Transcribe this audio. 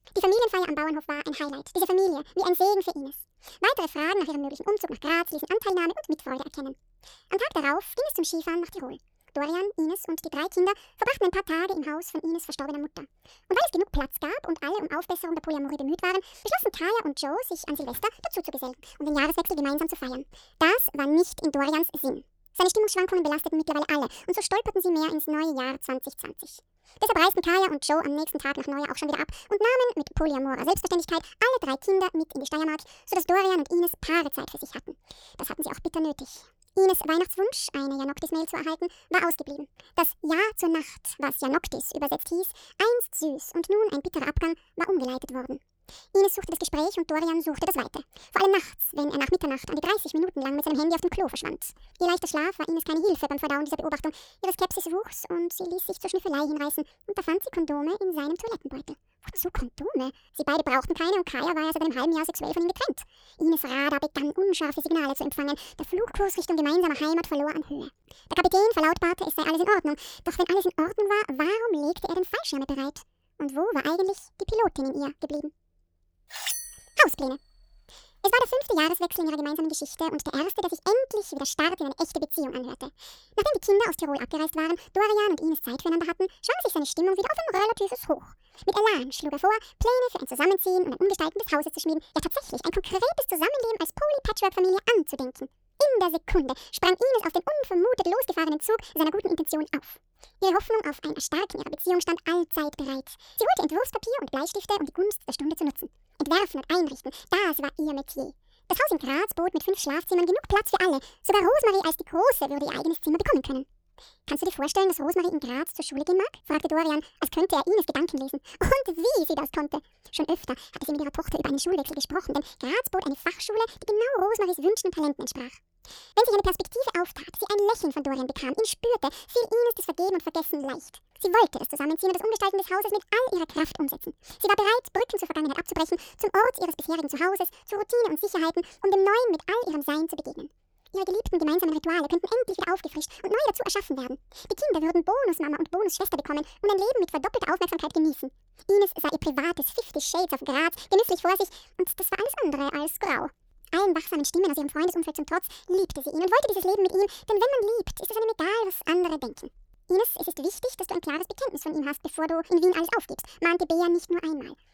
Die Familienfeier am Bauernhof war ein Highlight, diese Familie, wie ein Segen für Ines. Weitere Fragen nach ihrem möglichen Umzug nach Graz ließen Anteilnahme und Mitfreude erkennen. Am Tag darauf ging es zum Skifahren nach Tirol. Dorian, Ines und die drei Kinder verbrachten ein paar Tage im Haus von Ines verstorbener Mutter. Und weil es genug Platz gab und alle um Aufbesserung der Polyamorie bemüht waren, beschlossen Kaya und Joe, sich an Silvester dazuzugesellen, um den Jahreswechsel gemeinsam zu feiern. Das war nicht in Dorians Sinn. Seine Stimmungsschwankungen belasteten mittlerweile alle und so stolperten sie mehr ins neue Jahr 2020. Deshalb reisten Kaja und Joe am nächsten Tag nach Neuer auch schon wieder ab und nahmen mit polyamorer Selbstverständlichkeit alle drei Kinder mit in die Steiermark, so dass Dorian und Ines Paarezeit für sich hatten. Das hatten sie auch bitter nötig. Ines' Weihnachtswunsch, eine Janoktis-Mail zu erhalten, war ausgeblieben. Das Ja zur Nacht, was Janoctis übersetzt hieß, einst süß und nun ein bitterer Abgang, war umgeleitet worden. Ines suchte das Gespräch und Dorian suchte das Weite. Vor allem nachts, wenn er nach Mitternacht an die dreißig Minuten lang mit seinem Handy auf dem Klo verschwand. Ihr leichter Schlaf war Ines keine Hilfe beim Verdauen dieser Beobachtung. Ihre Skepsis wuchs, und sie ließ sich zur Schnüffelei hinreißen, und da fand sie Kondome in seinem Toilettenbeutel. Wozu Kondome? Sie beide brauchten keine und Kaya war ja seit einem halben Jahr sexuell von ihm getrennt. Ines Radar begann, unscharfe Signale zu empfangen. Der Flugkurs Richtung gemeinsamer Heimat verlor an Höhe. Der Kapitän verlautbarte, es sei alles in Ordnung. Doch wenn alles in Ordnung war, warum legte er den Fallschirme bereit? Und wo war eigentlich die Pilotin in ihr geblieben? Hauspläne. Es war der fünfte Jahreswechsel in ihrer gemeinsamen Geschichte und der erste, der sich endlich wie der Start in eine echte Beziehung anhörte. Nachdem die Kinder aus Tirol abgereist waren, Dorian und Ines Zeit füreinander hatten, schwang sich seine Stimmung wieder auf ein relatives Hoch. Mit Elan schlug er vor, Pläne für ein Zusammenziehen und ein Umgestalten des Hauses zu schmieden, ja tatsächlich ein konkretes Zusammenleben als Poly-Patchwork-Familie anzudenken. In der Sekunde sprang Ines auf den unvermutet losgefahrenen Zug seiner guten Intention auf. Ihre Hoffnung auf ein Erstarken ihrer Beziehung stand allzeit bereit. Sie holte Entwurfspapier und Bleistifte, um die Gunst der Stunde zu nutzen. Entwerfen und einrichten, das war ihr Metier. Das Haus in Graz bot mit fünf Schlafzimmern genug Platz für alle, Sogar Rosmarie als die Große würde ihr eigenes Zimmer bekommen können. Kannst du dir vorstellen, dass Rosmarie in Graz zur Schule gehen mag? fragte Dorian, als könnte er ihnen Gedanken lesen. Und wie sie das konnte? Schon öfter hatte sie mit ihrer Tochter über einen Schulwechsel gesprochen, denn Graz bot eine Fachschule, die genau Rosmaries Wünschen und Talenten entsprach. Wenn sich eine Perspektive auftat, sie ein Lächeln von Dorian bekam, ihn spürte, fiel Ines das Vergeben und Vergessen leicht. Sie wollte das Zusammenziehen und das Umgestalten des Hauses mit all ihrer Kraft umsetzen. Sie war bereit, Brücken zur Vergangenheit abzubrechen, zum Ort ihres bisherigen Zuhauses, zu Routine und Sicherheiten, um dem Neuen mit all ihrem Sein zu begegnen. Ihre geliebten gemeinsamen Rituale könnten endlich wieder aufgefrischt und neue dazu erschaffen werden. Die Kinder würden Bonusmama und Bonusschwester bekommen und ein Leben mit verdoppelter Aufmerksamkeit genießen. Ines sah ihr privates Fifty Shades of Graz genüsslich vor sich und das war alles andere als grau allen wachsamen Stimmen aus ihrem Freundesumfeld zum Trotz, liebte sie ihn und wollte dieses Leben mit ihm, denn wenn man liebt, ist es einem egal, was andere denken. Ines, es ist wichtig, dass du ein klares Bekenntnis von ihm hast, bevor du in Wien alles aufgibst, mahnte Bea nicht nur einmal.